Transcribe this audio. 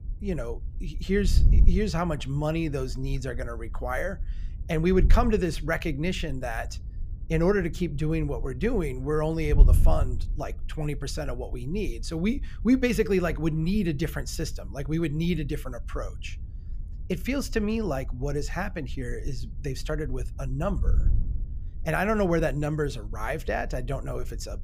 you know here's here's how much money those needs are going to require and we would come to this recognition that in order to keep doing what we're doing, we're only able to fund like 20% of what we need. So we, we basically like would need a different system, like we would need a different approach. It feels to me like what has happened here is they've started with a number. And I don't know where that number is arrived at. I don't know if it's a